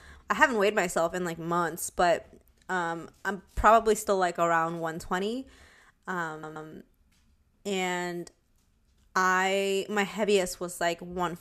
I haven't weighed myself in like months, but um, I'm probably still like around 120. Um, and I, my heaviest was like